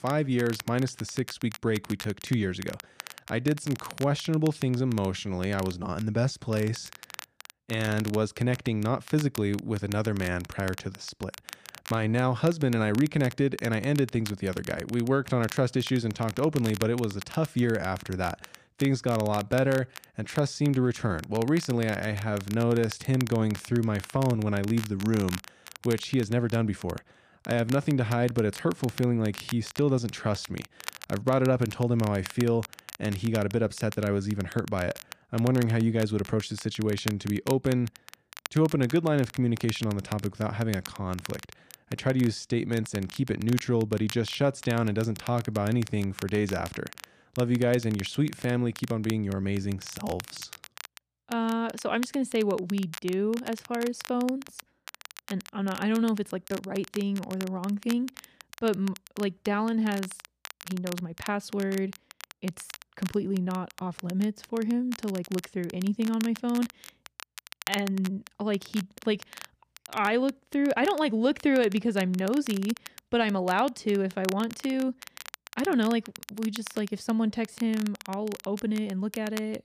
years minus the six week break we took two years ago I did some questionable things emotionally. I was not in the best place and was connecting not physically with another man prior to the split. My now husband and I reconnected and I ended things with the other guy. We worked on our trust issues and talked openly, but it was a tough year after that. Things got a lot better and trust seemed to return. Well, recently I have noticed him going through my phone when I leave the room, which he has never done before. I have nothing to hide, but it's hurtful feeling like he still doesn't trust me. I've brought it up and told him how I feel. And he got a bit upset that I was even hurt by it. I'm wondering how you guys would approach this situation to be open, to open a good line of communication on the topic without having a conflict. I try to use statements and keep it neutral, but he just shuts down and doesn't talk about anything for days after. Love you guys and your sweet family. Keep on being your amazing selves. Uh, so I'm just gonna say what we do as far as phones, and I'm not. I don't know if it's like the right thing or the wrong thing, but m- like Dallin has, he knows my password. It's completely not off limits for him to like look through anything on my phone and like he like I look through I don't like look through it because I'm nosy but I'm allowed to if I want to I don't know like we just like if someone texts him I'll open it and look at it